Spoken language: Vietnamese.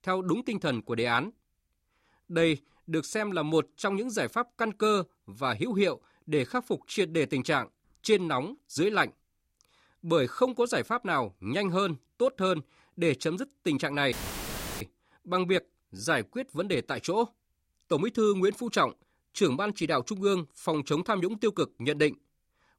theo đúng tinh thần của đề án. Đây được xem là một trong những giải pháp căn cơ và hữu hiệu, hiệu để khắc phục triệt đề tình trạng trên nóng dưới lạnh. Bởi không có giải pháp nào nhanh hơn, tốt hơn để chấm dứt tình trạng này bằng việc giải quyết vấn đề tại chỗ. Tổng Bí thư Nguyễn Phú Trọng, trưởng ban chỉ đạo trung ương phòng chống tham nhũng tiêu cực nhận định,